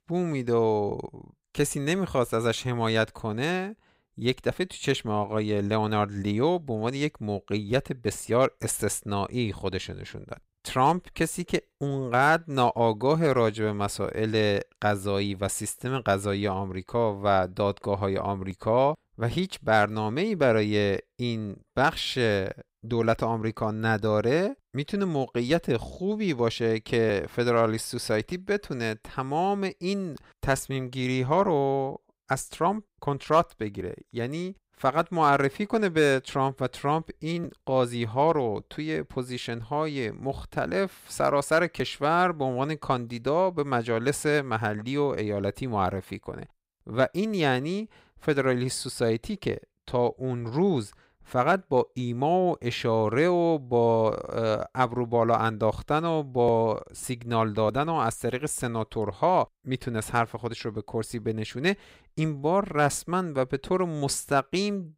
بومید و کسی نمیخواست ازش حمایت کنه یک دفعه تو چشم آقای لئونارد لیو به عنوان یک موقعیت بسیار استثنایی خودش نشون داد ترامپ کسی که اونقدر ناآگاه راجع به مسائل قضایی و سیستم قضایی آمریکا و دادگاه های آمریکا و هیچ برنامه ای برای این بخش دولت آمریکا نداره میتونه موقعیت خوبی باشه که فدرالیست سوسایتی بتونه تمام این تصمیم گیری ها رو از ترامپ کنترات بگیره یعنی فقط معرفی کنه به ترامپ و ترامپ این قاضی ها رو توی پوزیشن های مختلف سراسر کشور به عنوان کاندیدا به مجالس محلی و ایالتی معرفی کنه و این یعنی فدرالیس سوسایتی که تا اون روز فقط با ایما و اشاره و با ابرو بالا انداختن و با سیگنال دادن و از طریق سناتورها میتونست حرف خودش رو به کرسی بنشونه این بار رسما و به طور مستقیم